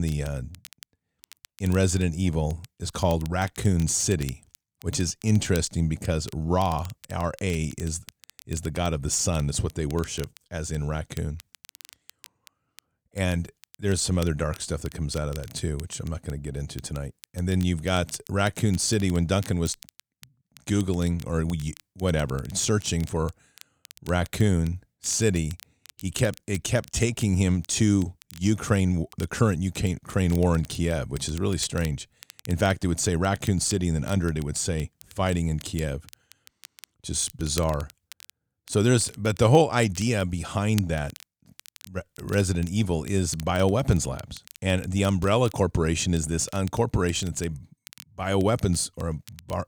the uh, in Resident Evil is called Raccoon City, which is interesting because Ra Ra is is the god of the sun. That's what they worship, as in Raccoon, and. There's some other dark stuff that comes out of that too, which I'm not going to get into tonight. And then you've got Raccoon City. When Duncan was googling or whatever, searching for Raccoon City, he kept it kept taking him to Ukraine, the current Ukraine war in Kiev, which is really strange. In fact, it would say Raccoon City, and then under it, it would say fighting in Kiev. Just bizarre. So there's, but the whole idea behind that. Resident Evil is Bioweapons Labs. And the Umbrella Corporation is this uncorporation that's a bioweapons or a bar-